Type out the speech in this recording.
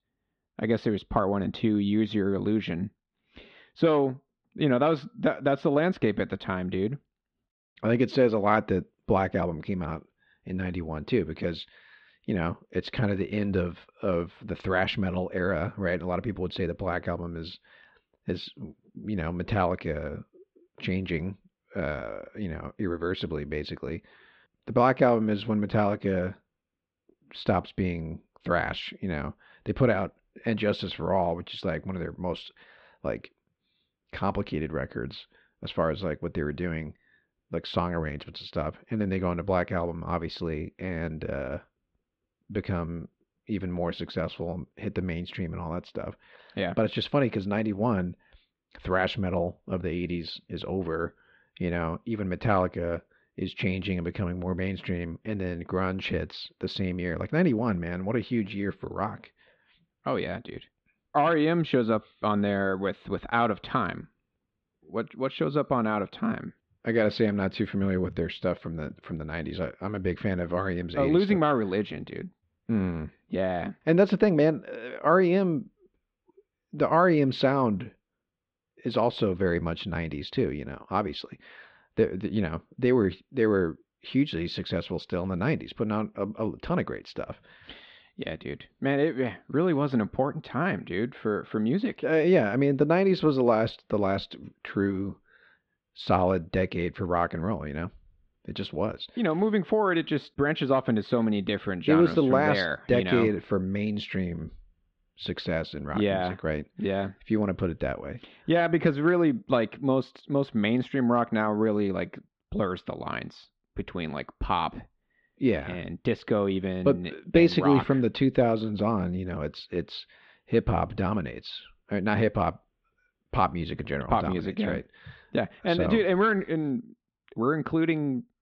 I guess it was Part One and Two. Use Your Illusion. So you know that was that, That's the landscape at the time, dude. I think it says a lot that Black album came out in ninety one too, because, you know, it's kind of the end of, of the thrash metal era, right? And a lot of people would say the black album is is you know, Metallica changing uh, you know, irreversibly basically. The black album is when Metallica stops being thrash, you know. They put out And Justice for All, which is like one of their most like complicated records as far as like what they were doing. Like song arrangements and stuff, and then they go into black album, obviously, and uh become even more successful and hit the mainstream and all that stuff. Yeah, but it's just funny because '91, thrash metal of the '80s is over. You know, even Metallica is changing and becoming more mainstream, and then grunge hits the same year. Like '91, man, what a huge year for rock! Oh yeah, dude. R.E.M. shows up on there with with Out of Time. What what shows up on Out of Time? I gotta say, I'm not too familiar with their stuff from the from the 90s. I, I'm a big fan of REM's. Oh, 80s losing stuff. my religion, dude. Mm, yeah, and that's the thing, man. Uh, REM, the REM sound is also very much 90s too. You know, obviously, the, the, you know they were they were hugely successful still in the 90s, putting on a, a ton of great stuff. Yeah, dude. Man, it really was an important time, dude, for for music. Uh, yeah, I mean, the 90s was the last the last true solid decade for rock and roll you know it just was you know moving forward it just branches off into so many different genres it was the last there, decade you know? for mainstream success in rock yeah. music right yeah if you want to put it that way yeah because really like most most mainstream rock now really like blurs the lines between like pop yeah and disco even but basically rock. from the 2000s on you know it's it's hip hop dominates All right, not hip hop pop music in general pop dominates, music yeah. right yeah, and so. dude, and we're in, in, we're including